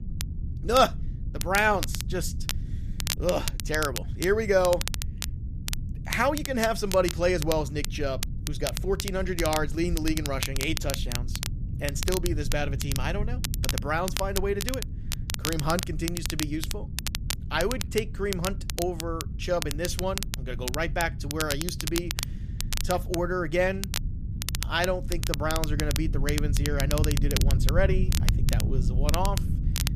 ugh. The Browns, just, ugh, terrible. Here we go. How you can have somebody play as well as Nick Chubb Who's got 1,400 yards leading the league in rushing, eight touchdowns, and still be this bad of a team? I don't know. But the Browns find a way to do it. Kareem Hunt continues to be useful. I would take Kareem Hunt over Chubb in this one. I'm going to go right back to where I used to be. Tough order again. I don't think the Browns are going to beat the Ravens here. I know they did it once already. I think that was a one off. I